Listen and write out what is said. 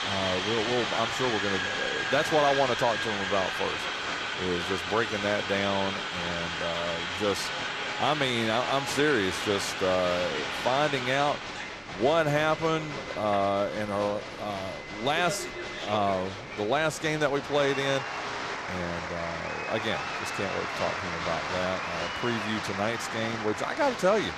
Uh, we'll, we we'll, I'm sure we're going to, that's what I want to talk to him about first is just breaking that down and, uh, just, I mean, I, I'm serious. Just, uh, finding out what happened, uh, in our, uh, last, uh, the last game that we played in and, uh, again, just can't wait to talk to him about that. Uh, preview tonight's game, which I got to tell you